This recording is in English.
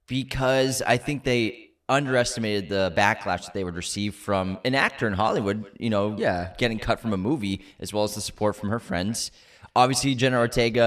because I think they underestimated the backlash that they would receive from an actor in Hollywood. You know, yeah, getting cut from a movie as well as the support from her friends. Obviously, Jenna Ortega.